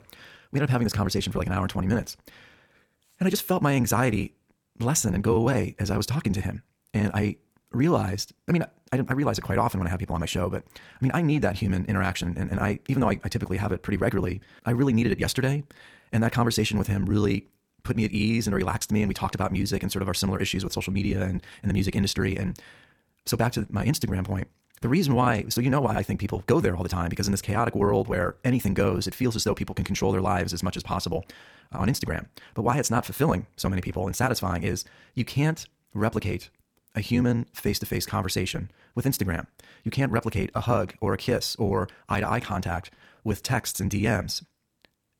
we ended up having this conversation for like an hour and 20 minutes. And I just felt my anxiety lessen and go away as I was talking to him. And I realized, I mean, I, I realize it quite often when I have people on my show, but I mean, I need that human interaction. And, and I, even though I, I typically have it pretty regularly, I really needed it yesterday. And that conversation with him really put me at ease and relaxed me. And we talked about music and sort of our similar issues with social media and, and the music industry. And so back to my Instagram point. The reason why, so you know why I think people go there all the time, because in this chaotic world where anything goes, it feels as though people can control their lives as much as possible on Instagram. But why it's not fulfilling so many people and satisfying is you can't replicate a human face to face conversation with Instagram. You can't replicate a hug or a kiss or eye to eye contact. With texts and DMs,